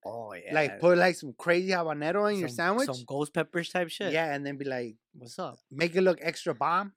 Oh yeah. Like bro. put like some crazy habanero in some, your sandwich. Some ghost peppers type shit. Yeah, and then be like, "What's up?" Make it look extra bomb.